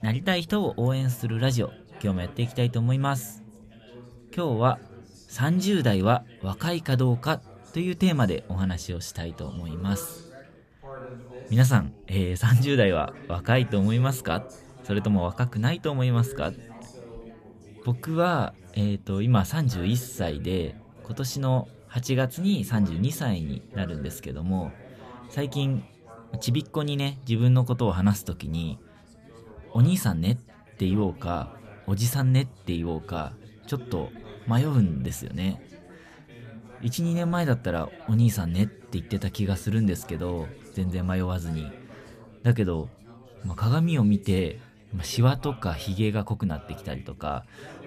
なりたい人を応援するラジオ、今日もやっていきたいと思います。今日は、30代は若いかどうかというテーマでお話をしたいと思います。皆さん、えー、30代は若いと思いますかそれとも若くないと思いますか僕は、えっ、ー、と、今31歳で、今年の8月に32歳になるんですけども、最近、ちびっこにね、自分のことを話すときに、お兄さんねって言おうか、おじさんねって言おうか、ちょっと迷うんですよね。1、2年前だったらお兄さんねって言ってた気がするんですけど、全然迷わずに。だけど、まあ、鏡を見て、まあ、シワとかヒゲが濃くなってきたりとか